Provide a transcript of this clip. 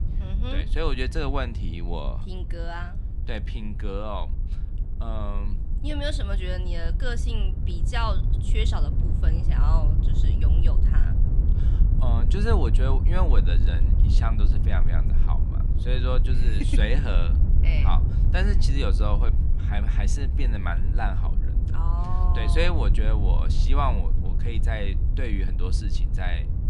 嗯哼，对，所以我觉得这个问题我，我品格啊，对，品格哦，嗯，你有没有什么觉得你的个性比较缺少的部分，你想要就是拥有它？嗯，就是我觉得，因为我的人一向都是非常非常的好嘛，所以说就是随和，哎 ，好，但是其实有时候会还还是变得蛮烂好人的。的哦，对，所以我觉得我希望我我可以，在对于很多事情在。